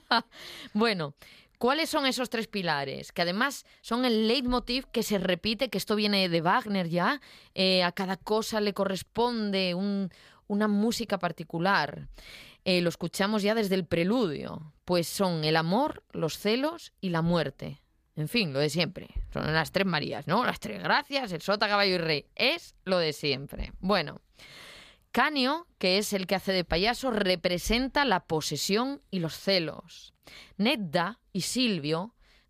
bueno. ¿Cuáles son esos tres pilares? Que además son el leitmotiv que se repite, que esto viene de Wagner ya. Eh, a cada cosa le corresponde un, una música particular. Eh, lo escuchamos ya desde el preludio. Pues son el amor, los celos y la muerte. En fin, lo de siempre. Son las tres Marías, ¿no? Las tres gracias, el sota, caballo y rey. Es lo de siempre. Bueno. Canio, que es el que hace de payaso, representa la posesión y los celos. Nedda y Silvio,